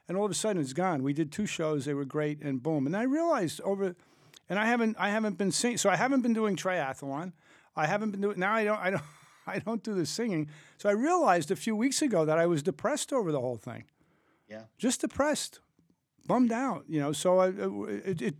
And all of a sudden, it's gone. We did two shows. They were great, and boom! And I realized over, and I haven't I haven't been seeing. So I haven't been doing triathlon. I haven't been doing. Now I don't. I don't. I don't do the singing, so I realized a few weeks ago that I was depressed over the whole thing. Yeah, just depressed, bummed out, you know. So I, it, it